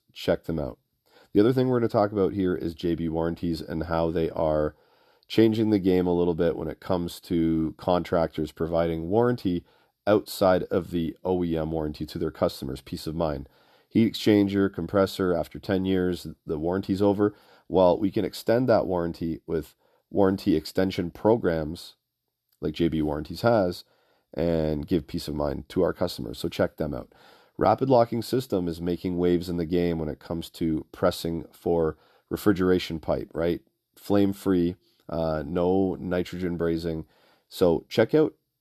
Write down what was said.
check them out the other thing we're going to talk about here is jb warranties and how they are changing the game a little bit when it comes to contractors providing warranty outside of the oem warranty to their customers peace of mind heat exchanger compressor after 10 years the warranty's over well we can extend that warranty with Warranty extension programs like JB Warranties has and give peace of mind to our customers. So, check them out. Rapid locking system is making waves in the game when it comes to pressing for refrigeration pipe, right? Flame free, uh, no nitrogen brazing. So, check out